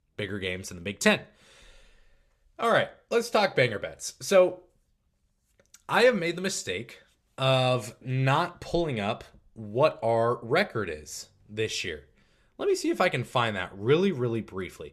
bigger games in the Big Ten. All right, let's talk banger bets. So, I have made the mistake of not pulling up what our record is this year. Let me see if I can find that really, really briefly.